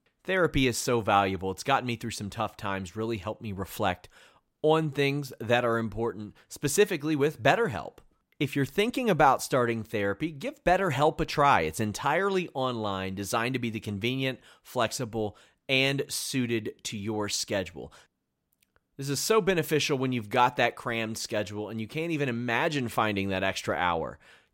Therapy is so valuable. It's gotten me through some tough times, really helped me reflect on things that are important, specifically with BetterHelp. If you're thinking about starting therapy, give BetterHelp a try. It's entirely online, designed to be the convenient, flexible, and suited to your schedule. This is so beneficial when you've got that crammed schedule and you can't even imagine finding that extra hour.